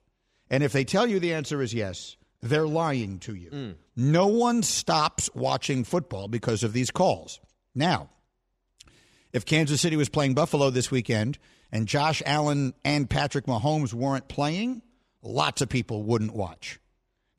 And if they tell you the answer is yes, they're lying to you. Mm. No one stops watching football because of these calls. Now, if Kansas City was playing Buffalo this weekend, and Josh Allen and Patrick Mahomes weren't playing, lots of people wouldn't watch.